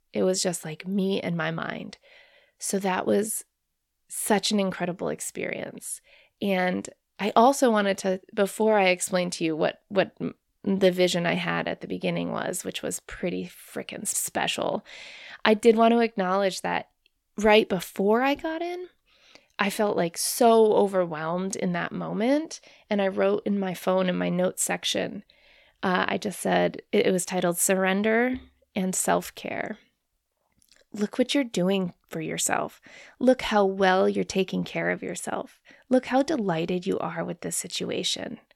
it was just like me and my mind. So that was such an incredible experience. And I also wanted to, before I explain to you what what the vision I had at the beginning was, which was pretty freaking special, I did want to acknowledge that right before I got in, I felt like so overwhelmed in that moment. And I wrote in my phone, in my notes section, uh, I just said it was titled Surrender. And self care. Look what you're doing for yourself. Look how well you're taking care of yourself. Look how delighted you are with this situation.